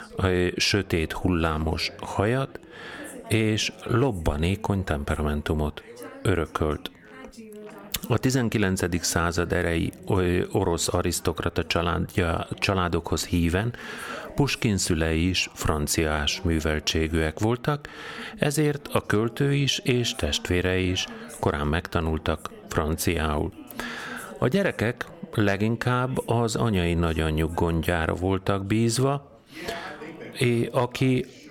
a sötét hullámos hajat és lobbanékony temperamentumot örökölt. A 19. század erei orosz arisztokrata családja, családokhoz híven Puskin szülei is franciás műveltségűek voltak, ezért a költő is és testvérei is korán megtanultak franciául. A gyerekek leginkább az anyai nagyanyjuk gondjára voltak bízva, és aki